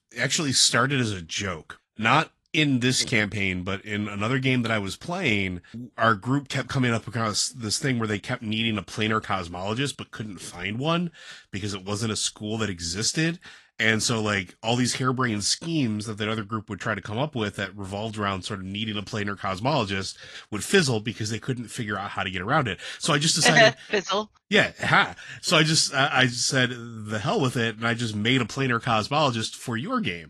actually started as a joke, not. In this campaign, but in another game that I was playing, our group kept coming up across this thing where they kept needing a planar cosmologist but couldn't find one because it wasn't a school that existed. And so, like all these harebrained schemes that the other group would try to come up with that revolved around sort of needing a planar cosmologist would fizzle because they couldn't figure out how to get around it. So I just decided fizzle yeah, aha. so I just I, I just said the hell with it, and I just made a planar cosmologist for your